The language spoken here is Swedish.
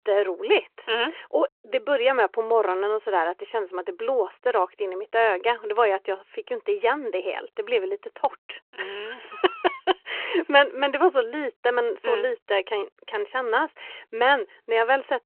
Mm. Och det börjar med på morgonen och så där att det kändes som att det blåste rakt in i mitt öga. Och Det var ju att jag fick inte igen det helt. Det blev lite torrt. Mm. Men, men det var så lite, men så mm. lite kan, kan kännas. Men när jag väl